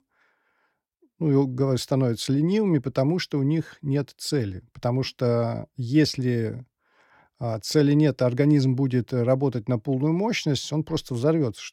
ну, говорят, становятся ленивыми, потому что у них нет цели. Потому что если а, цели нет, организм будет работать на полную мощность, он просто взорвется,